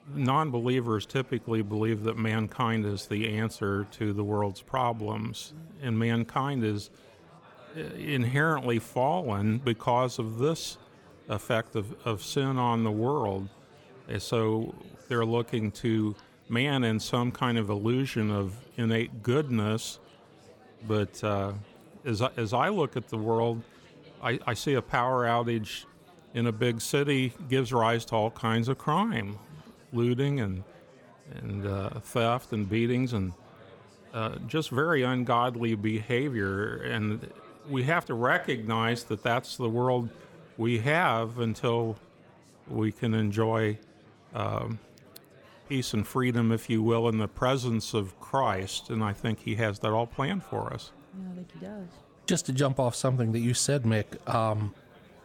non-believers typically believe that mankind is the answer to the world's problems, and mankind is inherently fallen because of this effect of, of sin on the world, and so they're looking to. Man in some kind of illusion of innate goodness. But uh, as, as I look at the world, I, I see a power outage in a big city gives rise to all kinds of crime looting and, and uh, theft and beatings and uh, just very ungodly behavior. And we have to recognize that that's the world we have until we can enjoy. Um, Peace and freedom, if you will, in the presence of Christ. And I think he has that all planned for us. Yeah, I think he does. Just to jump off something that you said, Mick, um,